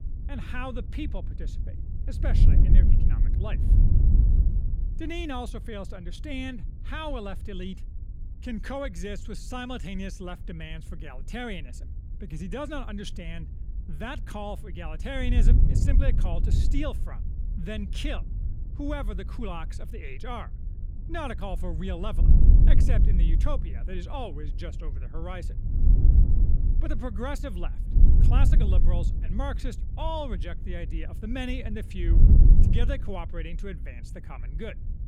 and how the people participate especially in their economic life deneen also fails to understand how a left elite can coexist with simultaneous left demands for egalitarianism because he does not understand that call for egalitarianism is simply a call to steal from then kill Whoever the kulaks of the age are, not a call for real leveling, except in the utopia that is always just over the horizon. But the progressive left, classical liberals, and Marxists all reject the idea of the many and the few together cooperating to advance the common good.